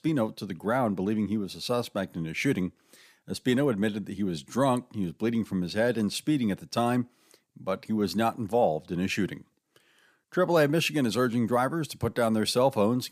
to the ground, believing he was a suspect in a shooting. Espino admitted that he was drunk, he was bleeding from his head and speeding at the time, but he was not involved in a shooting. AAA Michigan is urging drivers to put down their cell phones